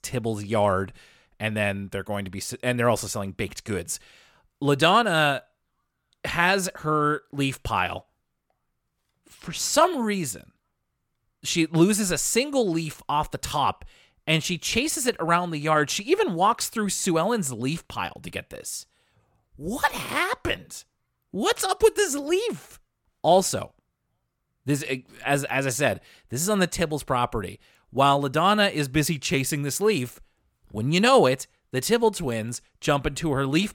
Tibble's yard and then they're going to be and they're also selling baked goods Ladonna has her leaf pile for some reason. She loses a single leaf off the top and she chases it around the yard. She even walks through Sue Ellen's leaf pile to get this. What happened? What's up with this leaf? Also, this as as I said, this is on the Tibbles property. While Ladonna is busy chasing this leaf, when you know it, the Tibble twins jump into her leaf